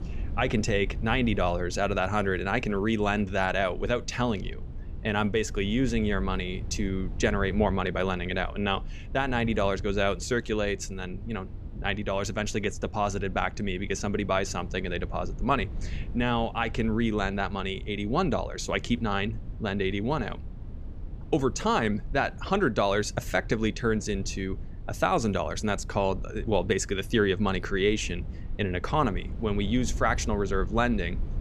I can take ninety dollars out of that hundred and I can re-lend that out without telling you. And I'm basically using your money to generate more money by lending it out. And now that $90 goes out and circulates, and then you know $90 eventually gets deposited back to me because somebody buys something and they deposit the money. Now I can re-lend that money, $81. So I keep nine, lend $81 out. Over time, that $100 effectively turns into $1,000, and that's called well, basically the theory of money creation in an economy. When we use fractional reserve lending,